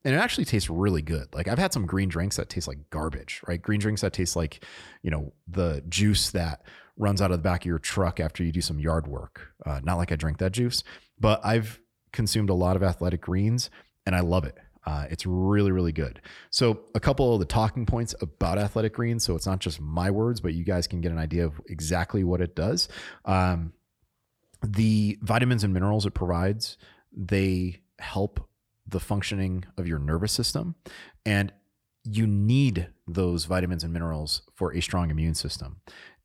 And it actually tastes really good. Like, I've had some green drinks that taste like garbage, right? Green drinks that taste like, you know, the juice that runs out of the back of your truck after you do some yard work. Uh, not like I drink that juice, but I've consumed a lot of athletic greens, and I love it. Uh, it's really, really good. So, a couple of the talking points about Athletic Greens. So, it's not just my words, but you guys can get an idea of exactly what it does. Um, the vitamins and minerals it provides, they help the functioning of your nervous system. And you need those vitamins and minerals for a strong immune system.